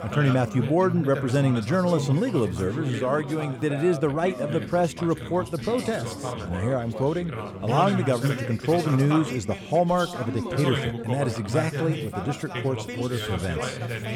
Attorney Matthew Borden representing the journalists and legal observers is arguing that it is the right of the press to report the protests. And here I'm quoting, allowing the government to control the news is the hallmark of a dictatorship and that is exactly what the district court's order prevents.